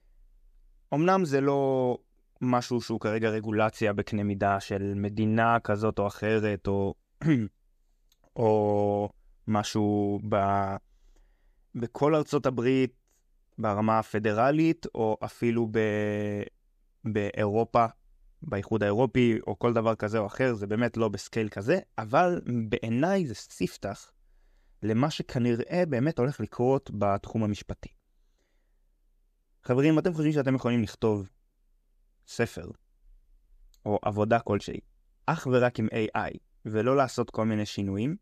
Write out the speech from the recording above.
אמנם זה לא... משהו שהוא כרגע רגולציה בקנה מידה של מדינה כזאת או אחרת או, או משהו ב... בכל ארצות הברית ברמה הפדרלית או אפילו ב... באירופה, באיחוד האירופי או כל דבר כזה או אחר, זה באמת לא בסקייל כזה, אבל בעיניי זה ספתח למה שכנראה באמת הולך לקרות בתחום המשפטי. חברים, אתם חושבים שאתם יכולים לכתוב ספר או עבודה כלשהי אך ורק עם AI ולא לעשות כל מיני שינויים